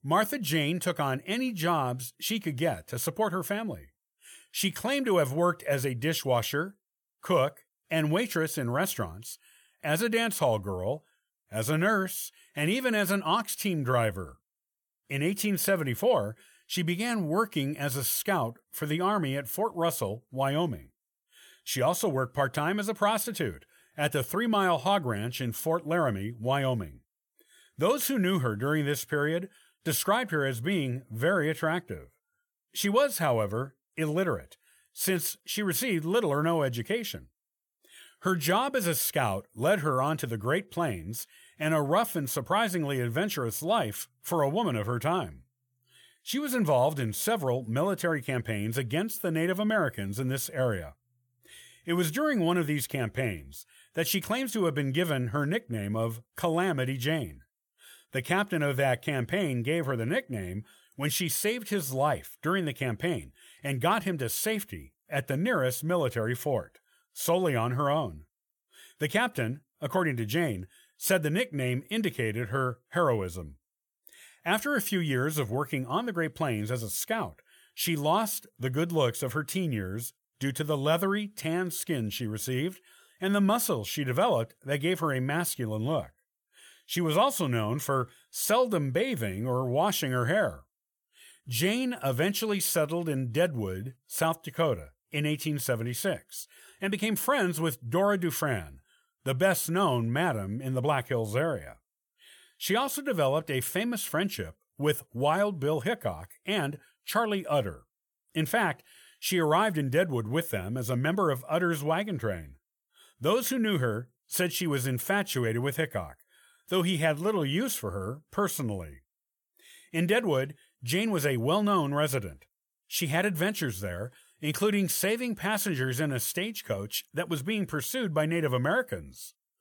Martha Jane took on any jobs she could get to support her family. She claimed to have worked as a dishwasher, cook, and waitress in restaurants, as a dance hall girl, as a nurse, and even as an ox team driver. In 1874, she began working as a scout for the Army at Fort Russell, Wyoming. She also worked part-time as a prostitute at the Three Mile Hog Ranch in Fort Laramie, Wyoming. Those who knew her during this period Described her as being very attractive. She was, however, illiterate, since she received little or no education. Her job as a scout led her onto the Great Plains and a rough and surprisingly adventurous life for a woman of her time. She was involved in several military campaigns against the Native Americans in this area. It was during one of these campaigns that she claims to have been given her nickname of Calamity Jane. The captain of that campaign gave her the nickname when she saved his life during the campaign and got him to safety at the nearest military fort, solely on her own. The captain, according to Jane, said the nickname indicated her heroism. After a few years of working on the Great Plains as a scout, she lost the good looks of her teen years due to the leathery, tan skin she received and the muscles she developed that gave her a masculine look. She was also known for seldom bathing or washing her hair. Jane eventually settled in Deadwood, South Dakota in 1876 and became friends with Dora Dufran, the best known madam in the Black Hills area. She also developed a famous friendship with Wild Bill Hickok and Charlie Utter. In fact, she arrived in Deadwood with them as a member of Utter's wagon train. Those who knew her said she was infatuated with Hickok. Though he had little use for her personally. In Deadwood, Jane was a well known resident. She had adventures there, including saving passengers in a stagecoach that was being pursued by Native Americans.